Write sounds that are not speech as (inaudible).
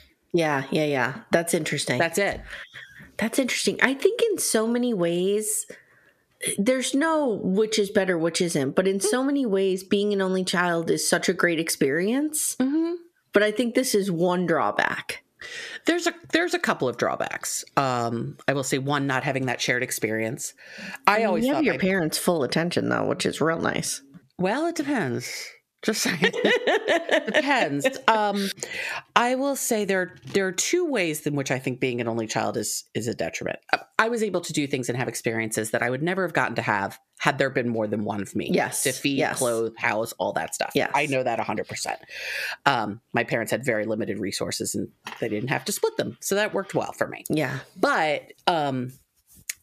Yeah, yeah, yeah. That's interesting. That's it. That's interesting. I think in so many ways there's no which is better, which isn't, but in so many ways, being an only child is such a great experience. Mm-hmm. But I think this is one drawback. There's a there's a couple of drawbacks. Um, I will say one, not having that shared experience. I, I mean, always you have your I'd parents be- full attention though, which is real nice. Well, it depends. Just saying. (laughs) it depends. Um, I will say there, there are two ways in which I think being an only child is is a detriment. I was able to do things and have experiences that I would never have gotten to have had there been more than one of me. Yes. To feed, yes. clothe, house, all that stuff. Yeah, I know that 100%. Um, my parents had very limited resources and they didn't have to split them. So that worked well for me. Yeah. But um,